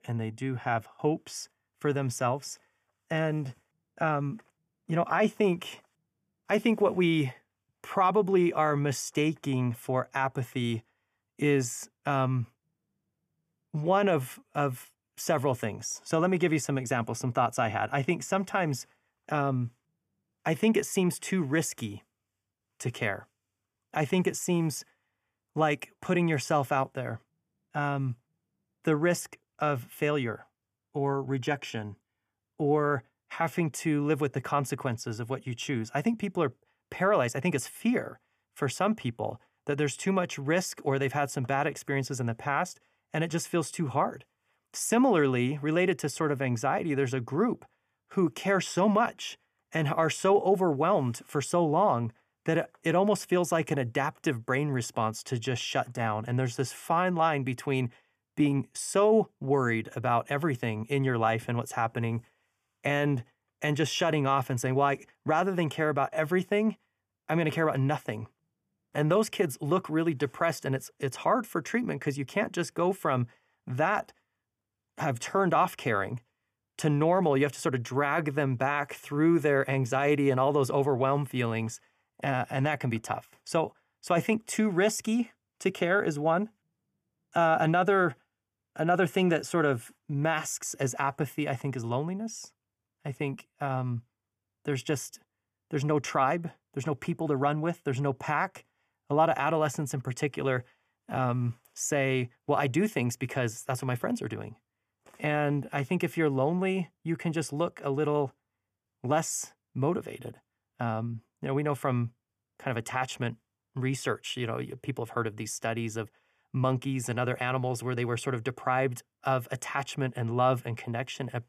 and they do have hopes for themselves. And um, you know, I think, I think what we probably are mistaking for apathy is um, one of of several things. So let me give you some examples, some thoughts I had. I think sometimes. Um, I think it seems too risky to care. I think it seems like putting yourself out there, um, the risk of failure or rejection or having to live with the consequences of what you choose. I think people are paralyzed. I think it's fear for some people that there's too much risk or they've had some bad experiences in the past and it just feels too hard. Similarly, related to sort of anxiety, there's a group who care so much. And are so overwhelmed for so long that it almost feels like an adaptive brain response to just shut down. And there's this fine line between being so worried about everything in your life and what's happening, and and just shutting off and saying, "Well, I, rather than care about everything, I'm going to care about nothing." And those kids look really depressed, and it's it's hard for treatment because you can't just go from that have turned off caring. To normal, you have to sort of drag them back through their anxiety and all those overwhelmed feelings, uh, and that can be tough. so so I think too risky to care is one uh, another another thing that sort of masks as apathy, I think, is loneliness. I think um, there's just there's no tribe, there's no people to run with, there's no pack. A lot of adolescents in particular um, say, well, I do things because that's what my friends are doing and i think if you're lonely you can just look a little less motivated um, you know we know from kind of attachment research you know people have heard of these studies of monkeys and other animals where they were sort of deprived of attachment and love and connection at